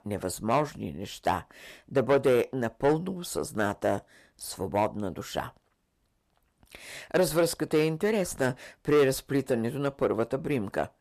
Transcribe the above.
невъзможни неща, да бъде напълно осъзната, свободна душа. Развръзката е интересна при разплитането на първата бримка.